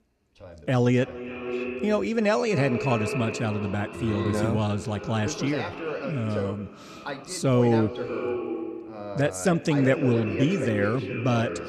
elliot you know even elliot hadn't caught as much out of the backfield as no. he was like last year um so that's something that will be there, but